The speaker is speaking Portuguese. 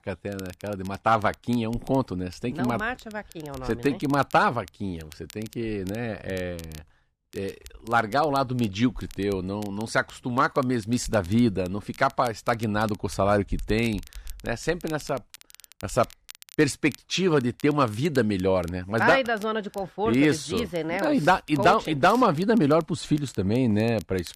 até, né? aquela de matar a vaquinha, é um conto, né? Você tem que não ma- mate a vaquinha é nome, Você né? tem que matar a vaquinha, você tem que né, é, é, largar o lado medíocre teu, não, não se acostumar com a mesmice da vida, não ficar estagnado com o salário que tem, né? Sempre nessa, nessa perspectiva de ter uma vida melhor, né? mas ah, dá... da zona de conforto, Isso. Que eles dizem, né? Ah, e, dá, e, dá, e dá uma vida melhor para os filhos também, né? Para a